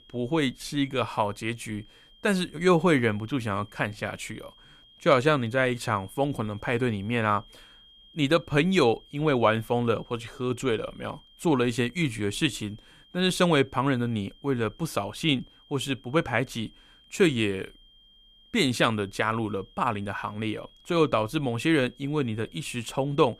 不会是一个好结局，但是又会忍不住想要看下去哦。就好像你在一场疯狂的派对里面啊，你的朋友因为玩疯了，或是喝醉了，有没有做了一些逾矩的事情。但是，身为旁人的你，为了不扫兴或是不被排挤，却也变相的加入了霸凌的行列哦。最后导致某些人因为你的一时冲动